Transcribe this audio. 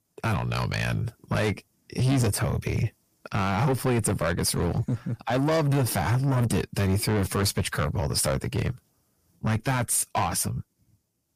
I don't know, man. Like, he's a Toby. Uh, Hopefully, it's a Vargas rule. I loved the fact, I loved it that he threw a first pitch curveball to start the game. Like, that's awesome.